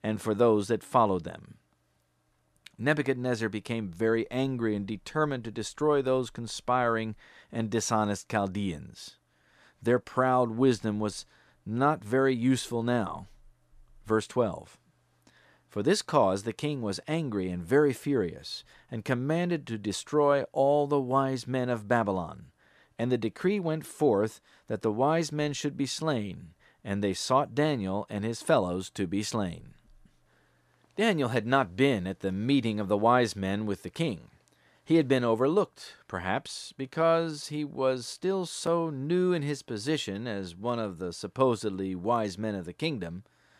and for those that followed them. Nebuchadnezzar became very angry and determined to destroy those conspiring and dishonest Chaldeans. Their proud wisdom was not very useful now. Verse twelve: For this cause the king was angry and very furious, and commanded to destroy all the wise men of Babylon. And the decree went forth that the wise men should be slain, and they sought Daniel and his fellows to be slain. Daniel had not been at the meeting of the wise men with the king. He had been overlooked, perhaps, because he was still so new in his position as one of the supposedly wise men of the kingdom